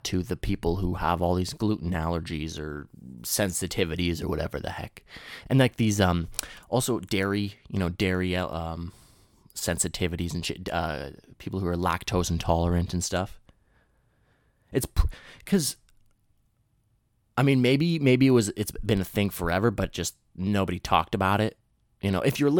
to the people who have all these gluten allergies or sensitivities or whatever the heck and like these um also dairy you know dairy um sensitivities and shit uh, people who are lactose intolerant and stuff it's pr- cuz i mean maybe maybe it was it's been a thing forever but just nobody talked about it you know if you're